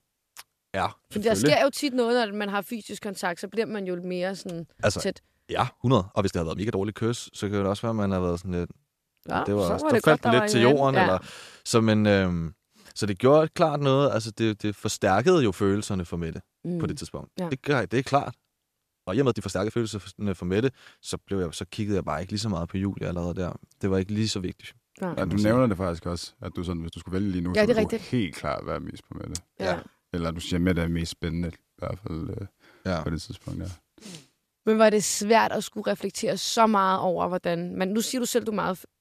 Ja, For der sker jo tit noget, når man har fysisk kontakt, så bliver man jo mere sådan altså, tæt. Ja, 100. Og hvis det havde været mega dårlig kys, så kan det også være, at man havde været sådan lidt... Ja, det var, så lidt til jorden, eller... Så, men, øhm, så det gjorde et klart noget, altså det, det, forstærkede jo følelserne for Mette mm. på det tidspunkt. Ja. Det, gør, det er klart. Og i og med, at de forstærkede følelserne for Mette, så, blev jeg, så kiggede jeg bare ikke lige så meget på jul allerede der. Det var ikke lige så vigtigt. Ja, du nævner siger. det faktisk også, at du sådan, hvis du skulle vælge lige nu, ja, så det er du helt klart være mest på Mette. Ja. Eller at du siger, at det er mest spændende, i hvert fald ja. på det tidspunkt. Ja. Men var det svært at skulle reflektere så meget over, hvordan... Men nu siger du selv, at du meget,